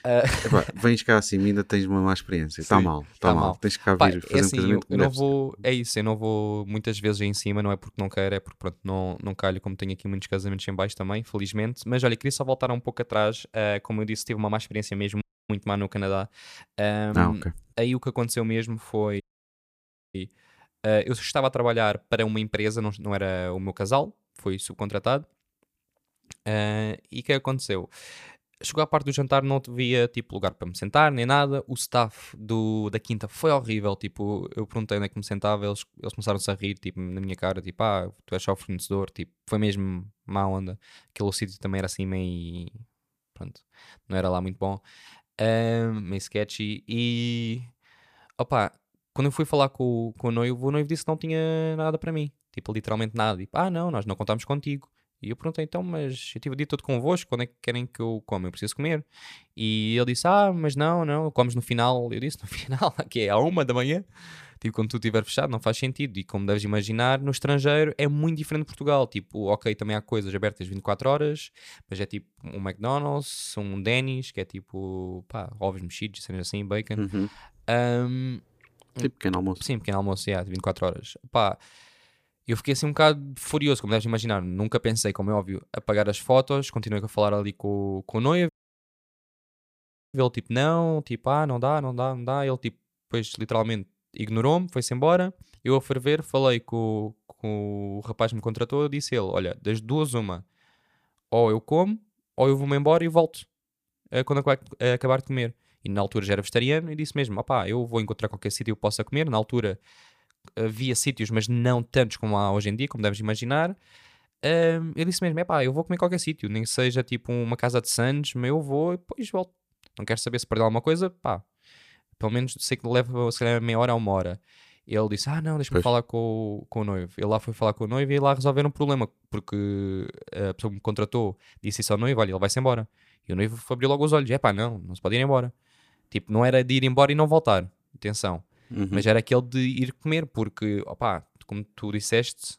uh, vens cá assim, ainda tens uma má experiência está mal, está mal não vou, é isso, eu não vou muitas vezes em cima, não é porque não quero é porque pronto, não, não calho, como tenho aqui muitos casamentos em baixo também, felizmente, mas olha, queria só voltar um pouco atrás, uh, como eu disse, tive uma má experiência mesmo, muito má no Canadá um, ah, okay. aí o que aconteceu mesmo foi uh, eu estava a trabalhar para uma empresa, não, não era o meu casal foi subcontratado uh, e o que aconteceu? Chegou à parte do jantar, não havia tipo, lugar para me sentar nem nada. O staff do, da quinta foi horrível. Tipo, eu perguntei onde é que me sentava. Eles, eles começaram a rir tipo, na minha cara. Tipo, ah, tu és só o fornecedor. Tipo, foi mesmo má onda. Aquele sítio também era assim, meio pronto, não era lá muito bom, uh, meio sketchy. E opa, quando eu fui falar com, com o noivo, o noivo disse que não tinha nada para mim. Tipo, literalmente nada. Tipo, ah, não, nós não contamos contigo. E eu perguntei, então, mas eu tive tipo, o dia todo convosco, quando é que querem que eu come? Eu preciso comer. E ele disse, ah, mas não, não, comes no final. Eu disse, no final, aqui é à uma da manhã. Tipo, quando tudo estiver fechado, não faz sentido. E como deves imaginar, no estrangeiro é muito diferente de Portugal. Tipo, ok, também há coisas abertas 24 horas, mas é tipo um McDonald's, um Dennis, que é tipo, pá, ovos mexidos, sendo assim, bacon. Tipo, uhum. um... pequeno almoço. Sim, pequeno almoço, é, 24 horas. Pá. Eu fiquei assim um bocado furioso, como deve imaginar, nunca pensei, como é óbvio, apagar as fotos, continuei a falar ali com, com o noivo, ele tipo, não, tipo, ah, não dá, não dá, não dá, ele tipo, depois literalmente ignorou-me, foi-se embora, eu a ferver, falei com, com o rapaz que me contratou, eu disse ele, olha, das duas uma, ou eu como, ou eu vou-me embora e volto, quando acabar de comer, e na altura já era vegetariano, e disse mesmo, opá, eu vou encontrar qualquer sítio que eu possa comer, na altura... Havia sítios, mas não tantos como há hoje em dia, como devemos imaginar. Um, ele disse mesmo: É pá, eu vou comer qualquer sítio, nem que seja tipo uma casa de Santos, mas eu vou e depois volto. Não quero saber se perdeu alguma coisa, pá. Pelo menos sei que leva se calhar, meia hora a uma hora. Ele disse: Ah, não, deixa-me pois. falar com, com o noivo. ele lá foi falar com o noivo e lá resolver um problema, porque a pessoa que me contratou disse isso ao noivo: Olha, ele vai-se embora. E o noivo abriu logo os olhos: É pá, não, não se pode ir embora. Tipo, não era de ir embora e não voltar. Atenção. Uhum. mas era aquele de ir comer, porque opa, como tu disseste